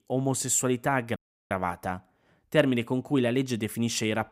omosessualità aggravata, termine con cui la legge definisce i